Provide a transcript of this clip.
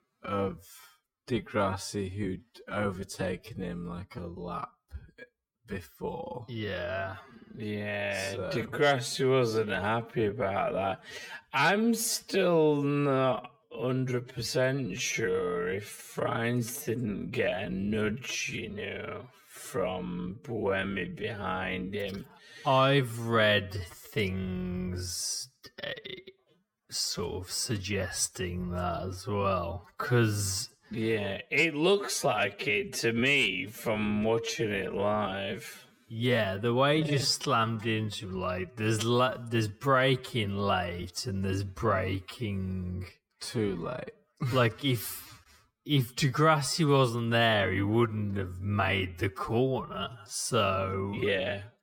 of Degrassi, who'd overtaken him like a lap before. Yeah, yeah. So. Degrassi wasn't happy about that. I'm still not 100% sure if Freins didn't get a nudge, you know, from Boemi behind him. I've read things. Sort of suggesting that as well because, yeah, it looks like it to me from watching it live. Yeah, the way he yeah. just slammed into it like there's there's breaking late and there's breaking too late. Like if if Degrassi wasn't there, he wouldn't have made the corner. So, yeah,